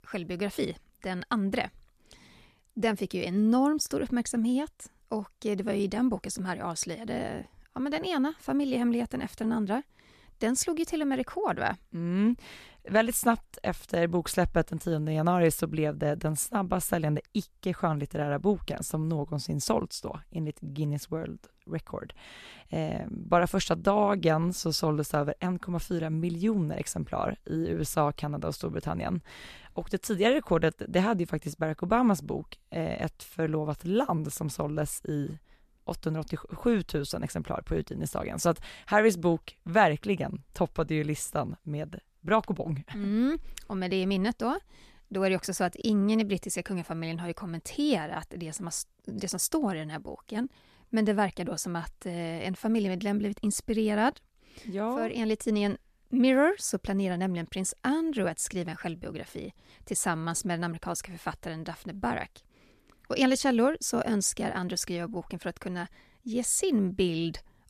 självbiografi Den andra. Den fick ju enormt stor uppmärksamhet och det var ju i den boken som Harry avslöjade ja, men den ena familjehemligheten efter den andra. Den slog ju till och med rekord va? Mm. Väldigt snabbt efter boksläppet den 10 januari så blev det den snabbast säljande icke skönlitterära boken som någonsin sålts då enligt Guinness World Record. Eh, bara första dagen så såldes det över 1,4 miljoner exemplar i USA, Kanada och Storbritannien. Och det tidigare rekordet det hade ju faktiskt Barack Obamas bok eh, ”Ett förlovat land” som såldes i 887 000 exemplar på utgivningsdagen. Så att Harrys bok verkligen toppade ju listan med brak och kupong. Mm. Och med det i minnet då, då är det också så att ingen i brittiska kungafamiljen har ju kommenterat det som, har, det som står i den här boken. Men det verkar då som att en familjemedlem blivit inspirerad. Ja. För enligt tidningen Mirror så planerar nämligen prins Andrew att skriva en självbiografi tillsammans med den amerikanska författaren Daphne Barack. Och Enligt källor så önskar Andrew skriva boken för att kunna ge sin bild